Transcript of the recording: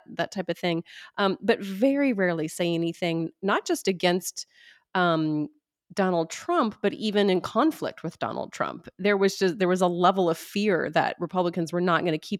that type of thing. Um, but very rarely say anything not just against. Um, donald trump but even in conflict with donald trump there was just there was a level of fear that republicans were not going to